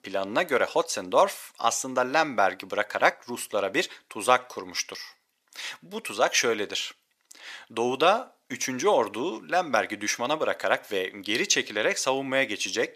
planına göre Hotzendorf aslında Lembergi bırakarak Ruslara bir tuzak kurmuştur. Bu tuzak şöyledir. Doğuda 3. Ordu Lembergi düşmana bırakarak ve geri çekilerek savunmaya geçecek